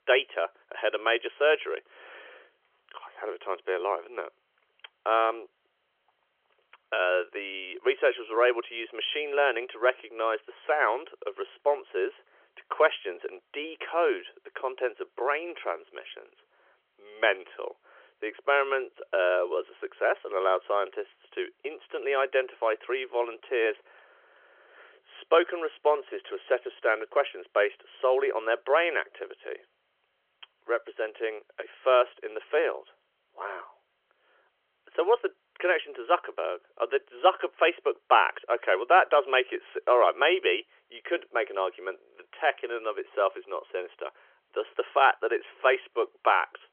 data ahead of major surgery. God, it's out of a time to be alive, isn't it? Um, uh, the researchers were able to use machine learning to recognize the sound of responses to questions and decode the contents of brain transmissions. Mental. The experiment uh, was a success and allowed scientists to instantly identify three volunteers' spoken responses to a set of standard questions based solely on their brain activity, representing a first in the field. Wow. So, what's the connection to zuckerberg oh, the zucker facebook backed okay well that does make it all right maybe you could make an argument that the tech in and of itself is not sinister thus the fact that it's facebook backed